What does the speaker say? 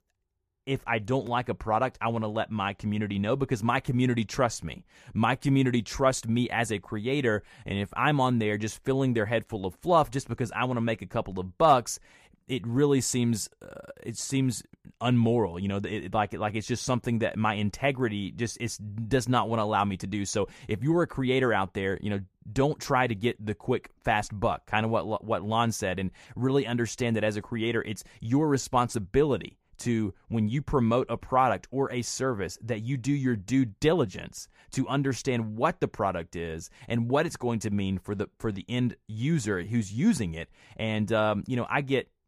if I don't like a product, I want to let my community know because my community trusts me. My community trusts me as a creator, and if I'm on there just filling their head full of fluff just because I want to make a couple of bucks, it really seems, uh, it seems unmoral. You know, it, like like it's just something that my integrity just it does not want to allow me to do. So if you're a creator out there, you know, don't try to get the quick, fast buck. Kind of what what Lon said, and really understand that as a creator, it's your responsibility to When you promote a product or a service, that you do your due diligence to understand what the product is and what it's going to mean for the for the end user who's using it, and um, you know I get